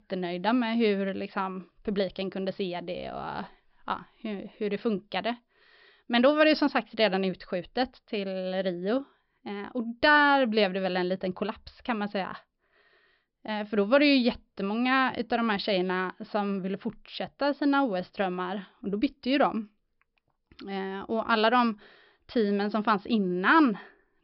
med hur liksom publiken kunde se det och ja, hur, hur det funkade. Men då var det som sagt redan utskjutet till Rio. Och där blev det väl en liten kollaps kan man säga. För då var det ju jättemånga av de här tjejerna som ville fortsätta sina OS-drömmar. Och då bytte ju de. Och alla de teamen som fanns innan,